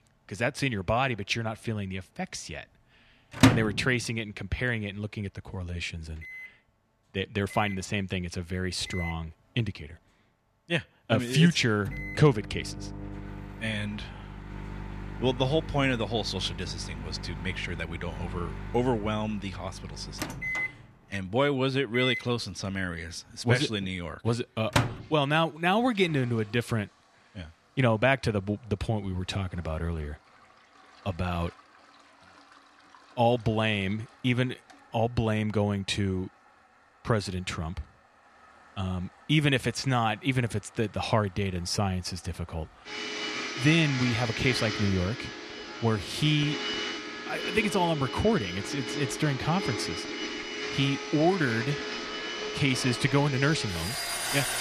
that's in your body, but you're not feeling the effects yet. And they were tracing it and comparing it and looking at the correlations, and they're they finding the same thing. It's a very strong indicator. Yeah, of I mean, future COVID cases. And well, the whole point of the whole social distancing was to make sure that we don't over overwhelm the hospital system. And boy, was it really close in some areas, especially it, in New York. Was it? Uh, well, now now we're getting into a different. Yeah. You know, back to the the point we were talking about earlier about. All blame even all blame going to President trump, um, even if it 's not even if it 's the, the hard data and science is difficult, then we have a case like New York where he i, I think it 's all on 'm recording It's it 's during conferences. He ordered cases to go into nursing homes, yeah,